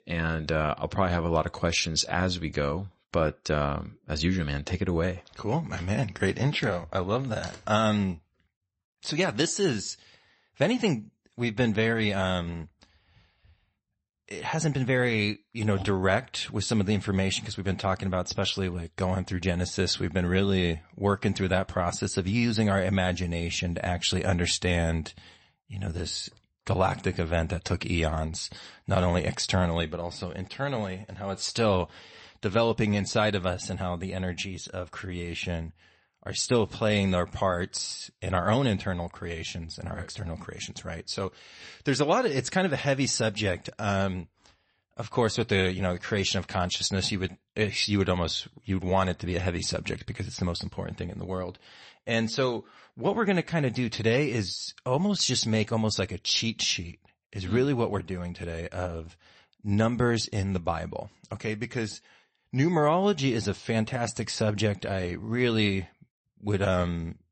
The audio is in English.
and uh, I'll probably have a lot of questions as we go. But um, as usual, man, take it away. Cool, my man. Great intro. I love that. Um, so yeah this is if anything we've been very um, it hasn't been very you know direct with some of the information because we've been talking about especially like going through genesis we've been really working through that process of using our imagination to actually understand you know this galactic event that took eons not only externally but also internally and how it's still developing inside of us and how the energies of creation are still playing their parts in our own internal creations and our right. external creations right so there's a lot of it's kind of a heavy subject um, of course with the you know the creation of consciousness you would you would almost you'd want it to be a heavy subject because it's the most important thing in the world and so what we're going to kind of do today is almost just make almost like a cheat sheet is mm-hmm. really what we're doing today of numbers in the bible okay because numerology is a fantastic subject i really would um,